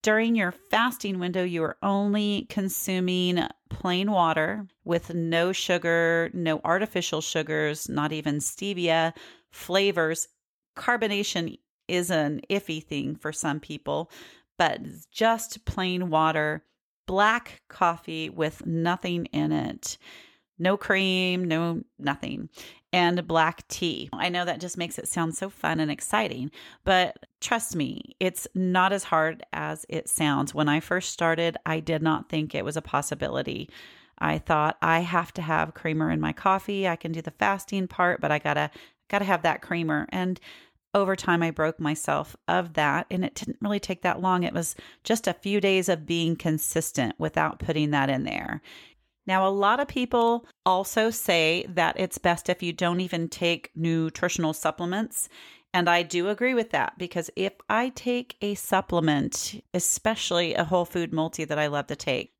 during your fasting window, you are only consuming plain water with no sugar, no artificial sugars, not even stevia flavors. Carbonation is an iffy thing for some people, but just plain water, black coffee with nothing in it no cream, no nothing and black tea. I know that just makes it sound so fun and exciting, but trust me, it's not as hard as it sounds. When I first started, I did not think it was a possibility. I thought I have to have creamer in my coffee. I can do the fasting part, but I got to got to have that creamer. And over time I broke myself of that and it didn't really take that long. It was just a few days of being consistent without putting that in there. Now, a lot of people also say that it's best if you don't even take nutritional supplements. And I do agree with that because if I take a supplement, especially a whole food multi that I love to take